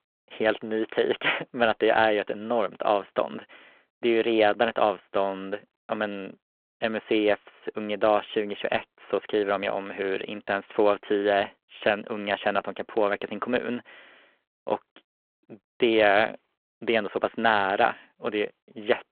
helt ny take, men att det är ju ett enormt avstånd. Det är ju redan ett avstånd, ja men MUCFs Ungedag dag 2021 så skriver de ju om hur inte ens två av tio unga känner att de kan påverka sin kommun. Och det det är ändå så pass nära och det är